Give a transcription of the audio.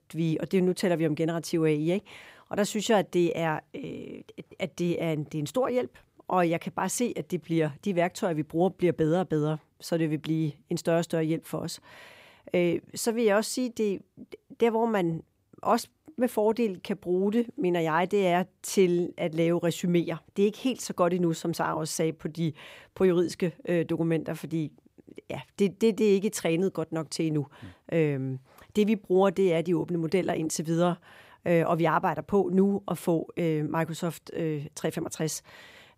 vi og det er, nu taler vi om generativ AI ikke? og der synes jeg at det er at det er en det er en stor hjælp. Og jeg kan bare se at det bliver de værktøjer vi bruger bliver bedre og bedre, så det vil blive en større og større hjælp for os. Så vil jeg også sige det er der hvor man også med fordel kan bruge det, mener jeg, det er til at lave resuméer. Det er ikke helt så godt endnu, som Sara også sagde på de på juridiske øh, dokumenter, fordi ja, det, det, det er ikke trænet godt nok til endnu. Mm. Øhm, det vi bruger, det er de åbne modeller indtil videre, øh, og vi arbejder på nu at få øh, Microsoft øh, 365,